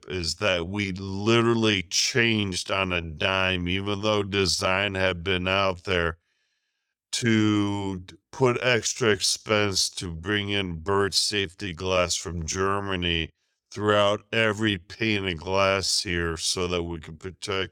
is that we literally changed on a dime, even though design had been out there, to put extra expense to bring in bird safety glass from Germany throughout every pane of glass here so that we could